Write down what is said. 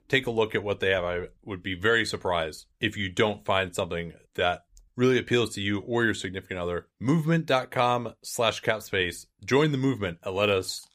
take a look at what they have i would be very surprised if you don't find something that really appeals to you or your significant other movement.com slash capspace join the movement and let us